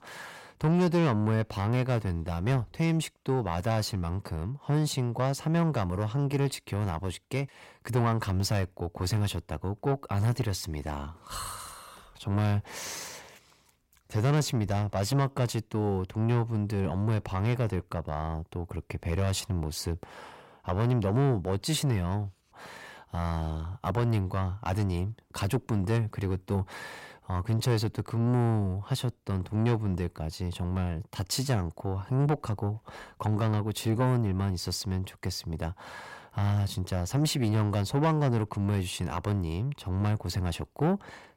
동료들 업무에 방해가 된다며 퇴임식도 마다하실 만큼 헌신과 사명감으로 한기를 지켜온 아버지께 그동안 감사했고 고생하셨다고 꼭 안아드렸습니다. 하, 정말 대단하십니다. 마지막까지 또 동료분들 업무에 방해가 될까봐 또 그렇게 배려하시는 모습. 아버님 너무 멋지시네요. 아, 아버님과 아드님, 가족분들, 그리고 또, 어, 근처에서 또 근무하셨던 동료분들까지 정말 다치지 않고 행복하고 건강하고 즐거운 일만 있었으면 좋겠습니다. 아, 진짜 32년간 소방관으로 근무해주신 아버님, 정말 고생하셨고,